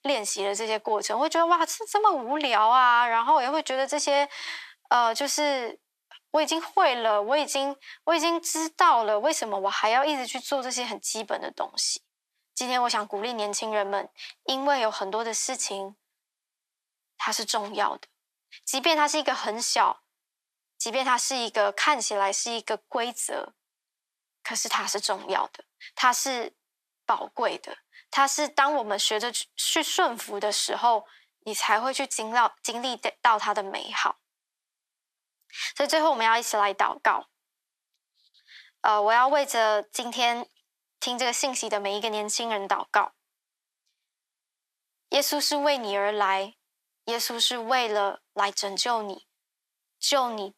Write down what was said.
练习的这些过程，我会觉得哇，这这么无聊啊！然后也会觉得这些呃，就是。我已经会了，我已经我已经知道了为什么我还要一直去做这些很基本的东西。今天我想鼓励年轻人们，因为有很多的事情它是重要的，即便它是一个很小，即便它是一个看起来是一个规则，可是它是重要的，它是宝贵的，它是当我们学着去顺服的时候，你才会去经历经历到它的美好。所以最后，我们要一起来祷告。呃，我要为着今天听这个信息的每一个年轻人祷告。耶稣是为你而来，耶稣是为了来拯救你，救你